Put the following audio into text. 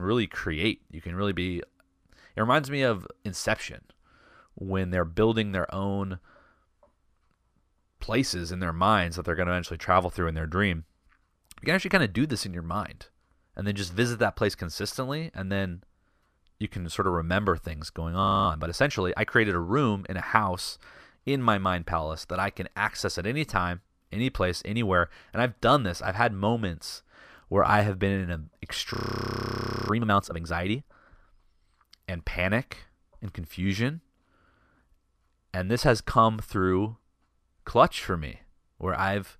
really create you can really be it reminds me of inception when they're building their own places in their minds that they're going to eventually travel through in their dream you can actually kind of do this in your mind and then just visit that place consistently and then you can sort of remember things going on. But essentially, I created a room in a house in my mind palace that I can access at any time, any place, anywhere. And I've done this. I've had moments where I have been in a extreme amounts of anxiety and panic and confusion. And this has come through clutch for me, where I've